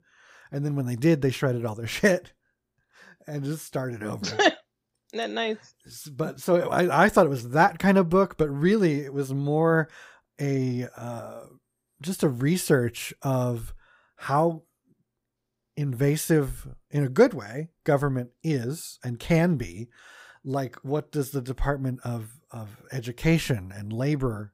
And then when they did, they shredded all their shit and just started over. Nice. but so I, I thought it was that kind of book but really it was more a uh, just a research of how invasive in a good way government is and can be like what does the department of, of education and labor